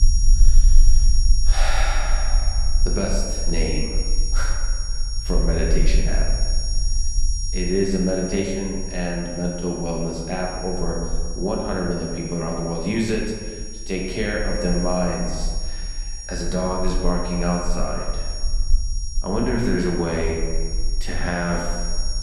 the best name. For a meditation app. It is a meditation and mental wellness app. Over 100 million people around the world use it to take care of their minds as a dog is barking outside. I wonder if there's a way to have